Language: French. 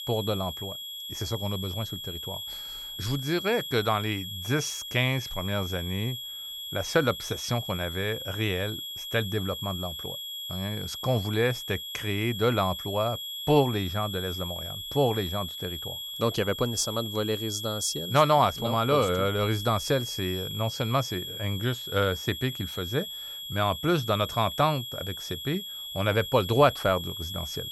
pour de l'emploi. C'est ça qu'on a besoin sur le territoire. Je vous dirais que dans les 10-15 premières années, la seule obsession qu'on avait réelle, c'était le développement de l'emploi. Hein? Ce qu'on voulait, c'était créer de l'emploi. Pour les gens de l'Est de Montréal, pour les gens du territoire. Donc, il n'y avait pas nécessairement de volet résidentiel? Non, c'est... non, à ce non, moment-là, euh, le résidentiel, c'est non seulement c'est Angus, euh, CP qui le faisait, mais en plus, dans notre entente avec CP, on n'avait pas le droit de faire du résidentiel.